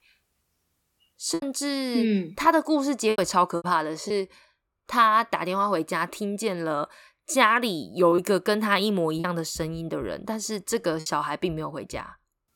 甚至他的故事结尾超可怕的是，他打电话回家，听见了家里有一个跟他一模一样的声音的人，但是这个小孩并没有回家，